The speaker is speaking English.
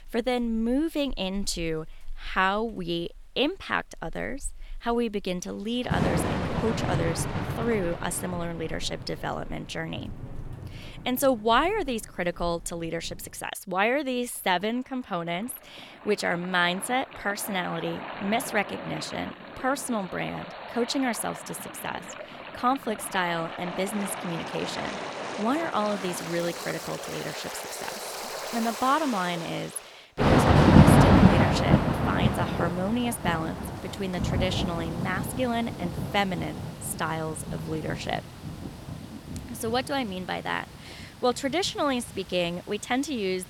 for then moving into how we impact others, how we begin to lead others and coach others through a similar leadership development journey. And so, why are these critical to leadership success? Why are these seven components, which are mindset, personality, misrecognition, personal brand, coaching ourselves to success, conflict style, and business communication? Why are all of these really critical to leadership success? And the bottom line is because holistic leadership finds a harmonious balance between the traditionally masculine and feminine styles of leadership. So, what do I mean by that? Well, traditionally speaking, we tend to use